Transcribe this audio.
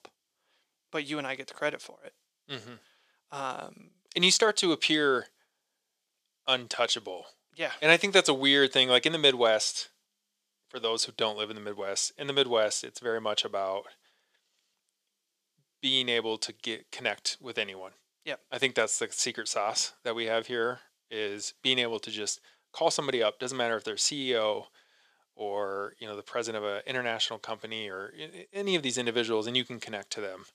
but you and i get the credit for it mm-hmm. um, and you start to appear untouchable yeah and i think that's a weird thing like in the midwest for those who don't live in the Midwest, in the Midwest, it's very much about being able to get connect with anyone. Yeah, I think that's the secret sauce that we have here is being able to just call somebody up. Doesn't matter if they're CEO or you know the president of an international company or any of these individuals, and you can connect to them.